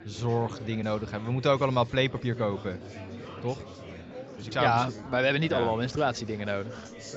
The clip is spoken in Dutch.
Zorgdingen nodig hebben. We moeten ook allemaal playpapier kopen. Toch? Dus ik zou ja, misschien... maar we hebben niet ja. allemaal menstruatie dingen nodig.